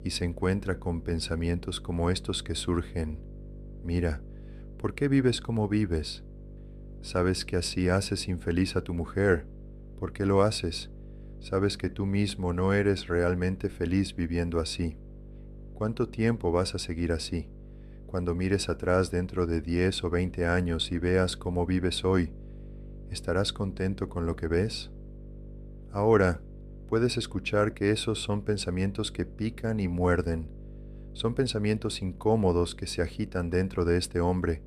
Y se encuentra con pensamientos como estos que surgen. Mira, ¿por qué vives como vives? Sabes que así haces infeliz a tu mujer. ¿Por qué lo haces? Sabes que tú mismo no eres realmente feliz viviendo así. ¿Cuánto tiempo vas a seguir así? Cuando mires atrás dentro de 10 o 20 años y veas cómo vives hoy, ¿estarás contento con lo que ves? Ahora, Puedes escuchar que esos son pensamientos que pican y muerden, son pensamientos incómodos que se agitan dentro de este hombre